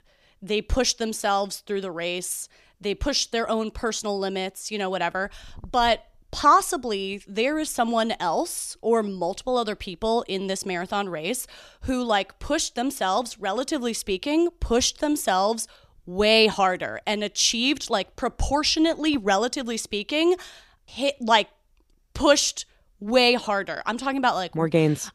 They pushed themselves through the race. They pushed their own personal limits, you know, whatever. But possibly there is someone else or multiple other people in this marathon race who, like, pushed themselves, relatively speaking, pushed themselves way harder and achieved like proportionately relatively speaking hit like pushed way harder i'm talking about like more gains